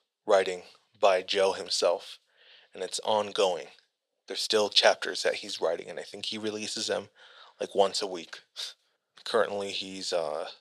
writing by joe himself and it's ongoing there's still chapters that he's writing and i think he releases them like once a week currently he's